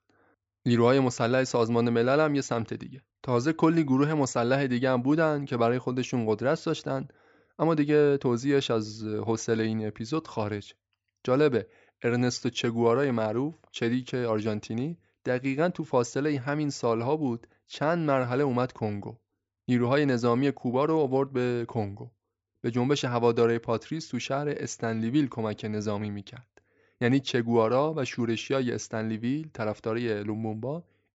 نیروهای مسلح سازمان ملل هم یه سمت دیگه تازه کلی گروه مسلح دیگه هم بودن که برای خودشون قدرت داشتن اما دیگه توضیحش از حوصله این اپیزود خارج جالبه ارنستو چگوارای معروف چریک آرژانتینی دقیقا تو فاصله همین سالها بود چند مرحله اومد کنگو نیروهای نظامی کوبا رو آورد به کنگو به جنبش هواداره پاتریس تو شهر استنلیویل کمک نظامی میکرد یعنی چگوارا و شورشی های استنلیویل طرفداری لومبومبا